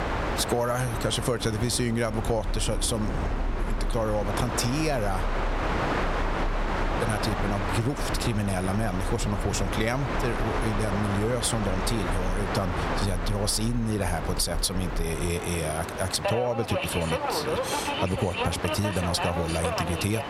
Skara kanske förutsätter att det finns yngre advokater som inte klarar av att hantera den här typen av grovt kriminella människor som de får som klienter och i den miljö som de tillhör utan så att säga, dras in i det här på ett sätt som inte är acceptabelt utifrån ett advokatperspektiv där man ska hålla